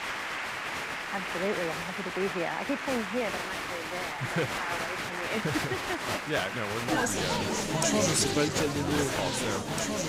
Absolutely. I'm happy to be here. I keep saying here, but I'm actually there. I'm very far away from you. yeah, no, we're lucky. Uh, we're lucky that she got you guys are on the call. So,